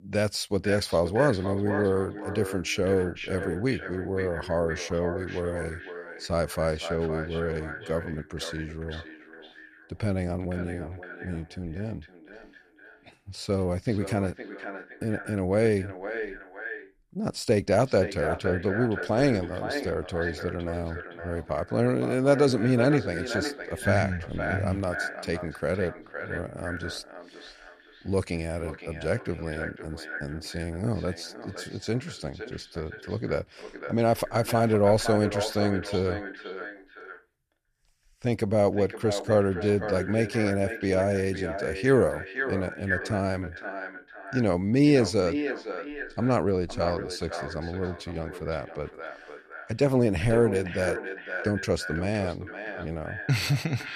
that's what the X Files was. I mean, we were a different show every week. We were a horror show, we were a sci fi show, we were a government procedural, depending on when you when you tuned in. So I think we kind of in in a way, not staked out that territory, but we were playing in those territories that are now very popular and that doesn't mean anything. It's just a fact. Mm-hmm. I mean, mm-hmm. I'm not taking credit or I'm just looking at it objectively and, and and seeing, oh, that's it's it's interesting just to to look at that. I mean, I, f- I find it also interesting to. Think about what Chris Carter did like making an FBI agent a hero in a in a time, you know, me as a I'm not really a child of the sixties. I'm a little too young for that, but I definitely inherited that don't trust the man, you know.